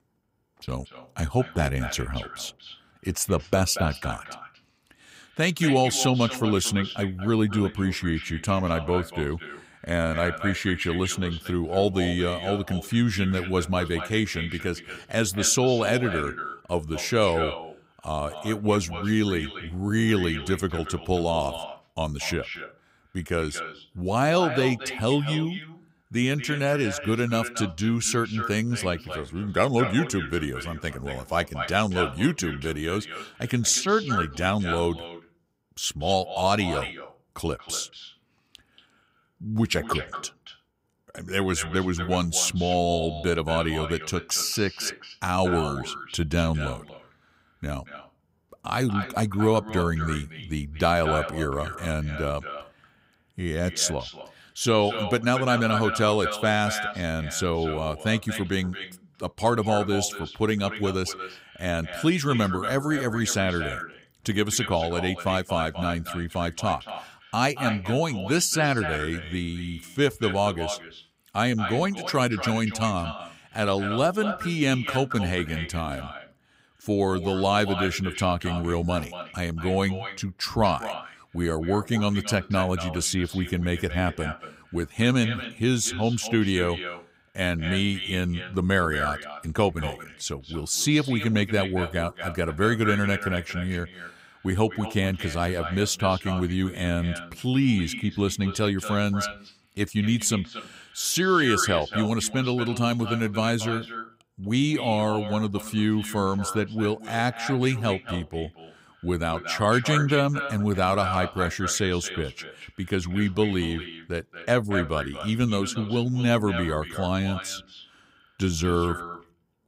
so i hope that answer helps it's the best i've got thank you all so much for listening i really do appreciate you tom and i both do and i appreciate you listening through all the uh, all the confusion that was my vacation because as the sole editor of the show uh, it was really, really difficult to pull off on the ship because while they tell you the internet is good enough to do certain things like just download YouTube videos, I'm thinking, well, if I can download YouTube videos, I can certainly download small audio clips, which I couldn't. I mean, there was there was one small bit of audio that took six hours to download. Now, I, I grew up during the, the dial up era and, uh, yeah, it's slow. So, but now that I'm in a hotel, it's fast. And so, uh, thank you for being a part of all this, for putting up with us. And please remember every, every Saturday to give us a call at 855 935 Talk. I am going this Saturday, the 5th of August, I am going to try to join Tom at 11 PM Copenhagen time. For the live edition of Talking Real Money, I am going to try. We are working on the technology to see if we can make it happen with him in his home studio and me in the Marriott in Copenhagen. So we'll see if we can make that work out. I've got a very good internet connection here. We hope we can because I have missed talking with you. And please keep listening. Tell your friends if you need some serious help, you want to spend a little time with an advisor. We are one of the few firms that will actually help people without charging them and without a high-pressure sales pitch because we believe that everybody, even those who will never be our clients, deserve